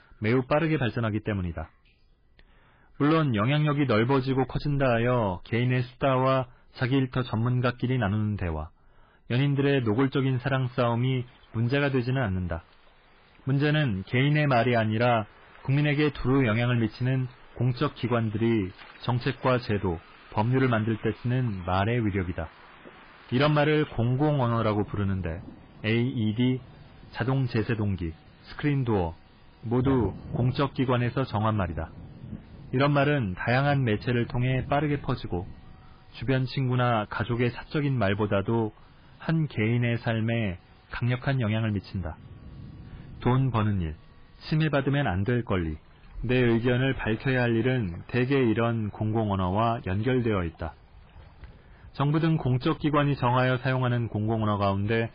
매우 빠르게 발전하기 때문이다. 물론 영향력이 넓어지고 커진다 하여 개인의 수다와 자기 일터 전문가끼리 나누는 대화, 연인들의 노골적인 사랑 싸움이 문제가 되지는 않는다. 문제는 개인의 말이 아니라 국민에게 두루 영향을 미치는 공적 기관들이 정책과 제도, 법률을 만들 때 쓰는 말의 위력이다. 이런 말을 공공언어라고 부르는데, AED, 자동 제세동기, 스크린도어 모두 공적기관에서 정한 말이다. 이런 말은 다양한 매체를 통해 빠르게 퍼지고 주변 친구나 가족의 사적인 말보다도 한 개인의 삶에 강력한 영향을 미친다. 돈 버는 일 침해받으면 안될 권리 내 의견을 밝혀야 할 일은 대개 이런 공공언어와 연결되어 있다. 정부 등 공적기관이 정하여 사용하는 공공언어 가운데